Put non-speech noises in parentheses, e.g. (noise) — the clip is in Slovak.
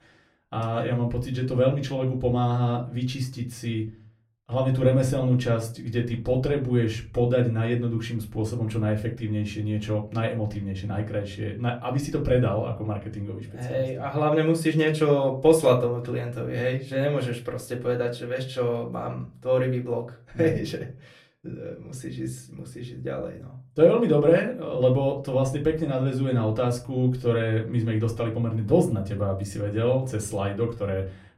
A ja, ja mám pocit, že to veľmi človeku pomáha vyčistiť si. Hlavne tú remeselnú časť, kde ty potrebuješ podať najjednoduchším spôsobom, čo najefektívnejšie, niečo najemotívnejšie, najkrajšie, na, aby si to predal ako marketingový špecialista. Hej, a hlavne musíš niečo poslať tomu klientovi, hej? že nemôžeš proste povedať, že vieš čo, mám tvorivý blog, (laughs) že... Musíš ísť, musíš ísť, ďalej. No. To je veľmi dobré, lebo to vlastne pekne nadvezuje na otázku, ktoré my sme ich dostali pomerne dosť na teba, aby si vedel, cez slajdo, ktoré